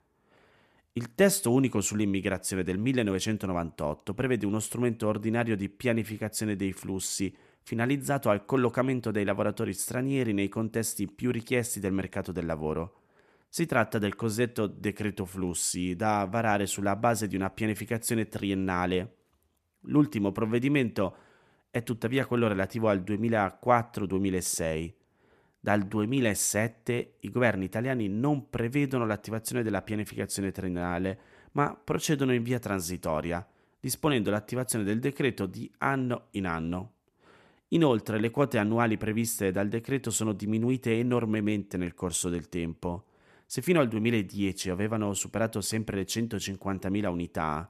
Il testo unico sull'immigrazione del 1998 prevede uno strumento ordinario di pianificazione dei flussi, finalizzato al collocamento dei lavoratori stranieri nei contesti più richiesti del mercato del lavoro. Si tratta del cosiddetto decreto flussi, da varare sulla base di una pianificazione triennale. L'ultimo provvedimento è tuttavia quello relativo al 2004-2006. Dal 2007 i governi italiani non prevedono l'attivazione della pianificazione triennale, ma procedono in via transitoria, disponendo l'attivazione del decreto di anno in anno. Inoltre, le quote annuali previste dal decreto sono diminuite enormemente nel corso del tempo. Se fino al 2010 avevano superato sempre le 150.000 unità,